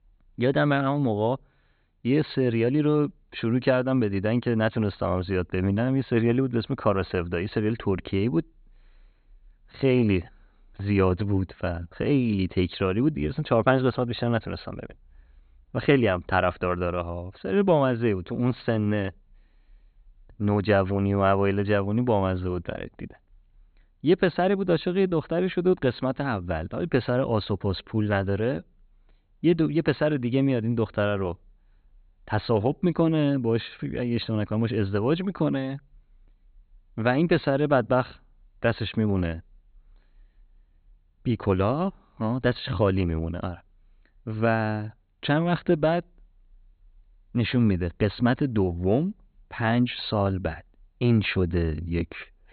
یادم هم همون موقع یه سریالی رو شروع کردم به دیدن که نتونستم هم زیاد ببینم یه سریالی بود به اسم کارا سریال ترکیه بود خیلی زیاد بود و خیلی تکراری بود دیگه اصلا 4 5 قسمت بیشتر نتونستم ببینم و خیلی هم طرفدار داره ها سریال بامزه بود تو اون سن نوجوانی و اوایل جوانی با مزه بود درک دیدن یه پسری بود عاشق یه دختری شده بود قسمت اول حالا پسر آسوپاس پول نداره یه, یه دو... پسر دیگه میاد این دختره رو تصاحب میکنه باش یه باش ازدواج میکنه و این پسر بدبخ دستش میمونه بیکلا دستش خالی میمونه آره. و چند وقت بعد نشون میده قسمت دوم پنج سال بعد این شده یک